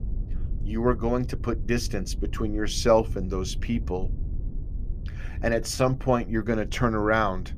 you are going to put distance between yourself and those people. And at some point, you're going to turn around